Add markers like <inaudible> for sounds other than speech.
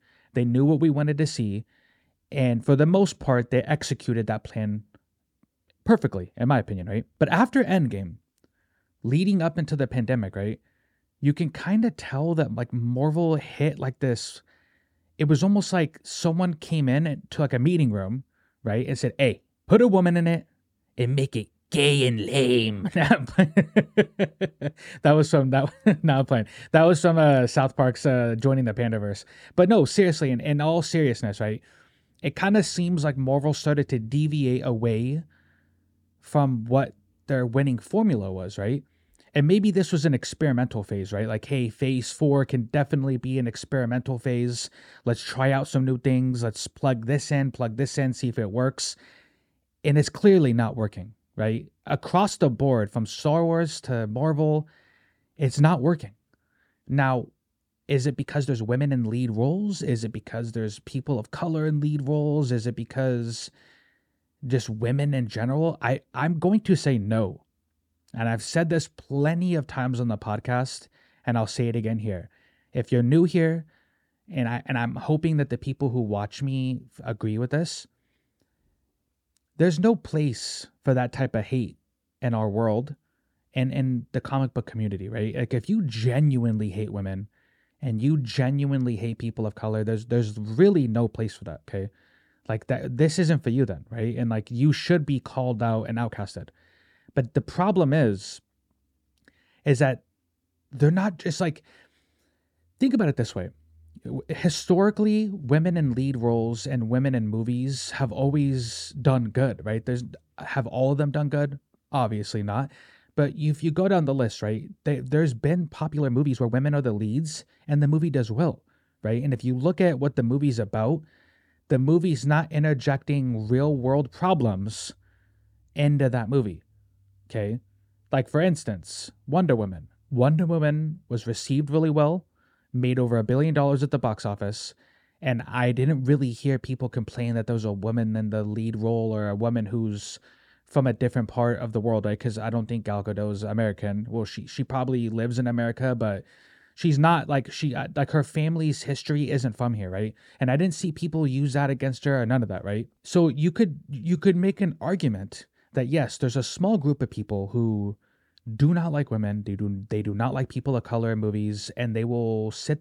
they knew what we wanted to see and for the most part they executed that plan Perfectly, in my opinion, right? But after Endgame, leading up into the pandemic, right? You can kind of tell that like Marvel hit like this. It was almost like someone came in to like a meeting room, right? And said, Hey, put a woman in it and make it gay and lame. <laughs> <Not a plan. laughs> that was from that not a plan. That was from uh South Park's uh, joining the Pandaverse. But no, seriously, in, in all seriousness, right? It kind of seems like Marvel started to deviate away. From what their winning formula was, right? And maybe this was an experimental phase, right? Like, hey, phase four can definitely be an experimental phase. Let's try out some new things. Let's plug this in, plug this in, see if it works. And it's clearly not working, right? Across the board, from Star Wars to Marvel, it's not working. Now, is it because there's women in lead roles? Is it because there's people of color in lead roles? Is it because just women in general i i'm going to say no and i've said this plenty of times on the podcast and i'll say it again here if you're new here and i and i'm hoping that the people who watch me f- agree with this there's no place for that type of hate in our world and in the comic book community right like if you genuinely hate women and you genuinely hate people of color there's there's really no place for that okay like that this isn't for you then right and like you should be called out and outcasted but the problem is is that they're not just like think about it this way historically women in lead roles and women in movies have always done good right there's have all of them done good obviously not but if you go down the list right they, there's been popular movies where women are the leads and the movie does well right and if you look at what the movie's about the movie's not interjecting real world problems into that movie. Okay. Like, for instance, Wonder Woman. Wonder Woman was received really well, made over a billion dollars at the box office. And I didn't really hear people complain that there's a woman in the lead role or a woman who's from a different part of the world, right? Because I don't think Gal Gadot's American. Well, she, she probably lives in America, but. She's not like she like her family's history isn't from here, right? And I didn't see people use that against her or none of that, right? So you could you could make an argument that yes, there's a small group of people who do not like women, they do they do not like people of color in movies, and they will